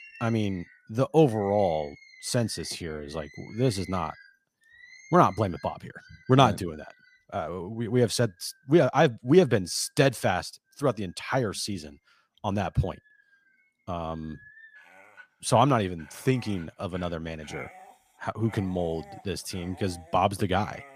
I mean, the overall census here is like this is not. We're not blaming Bob here. We're not right. doing that. Uh, we, we have said we, are, I've, we have been steadfast throughout the entire season on that point Um, so i'm not even thinking of another manager who can mold this team because bob's the guy